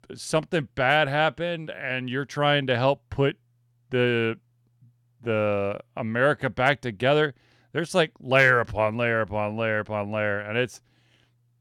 something bad happened and you're trying to help put the the America back together. There's like layer upon layer upon layer upon layer, and it's